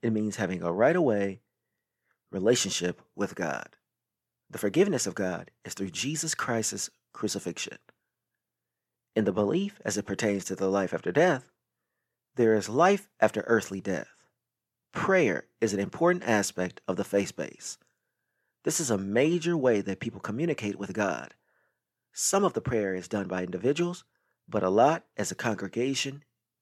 It means having a right of way relationship with God. The forgiveness of God is through Jesus Christ's crucifixion. In the belief as it pertains to the life after death, there is life after earthly death. Prayer is an important aspect of the faith space. This is a major way that people communicate with God. Some of the prayer is done by individuals, but a lot as a congregation